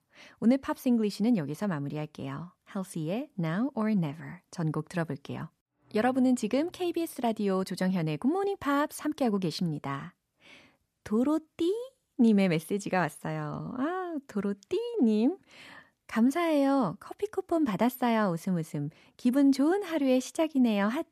오늘 팝 싱글이시는 여기서 마무리할게요. 헬시의 Now or Never 전곡 들어볼게요. 여러분은 지금 KBS 라디오 조정현의 Good Morning Pop 함께하고 계십니다. 도로띠. 님의 메시지가 왔어요. 아 도로띠님 감사해요. 커피 쿠폰 받았어요. 웃음 웃음 기분 좋은 하루의 시작이네요.